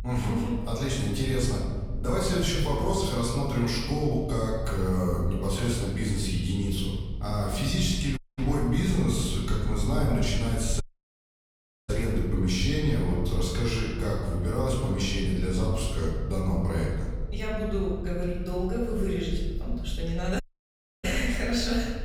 Отлично, интересно. Давай в следующих вопросах рассмотрим школу как непосредственно бизнес-единицу. Физически любой бизнес, как мы знаем, начинается с аренды помещения. Вот расскажи, как выбиралось помещение для запуска данного проекта? Я буду говорить долго, вы вырежете потом то, что не надо. Хорошо?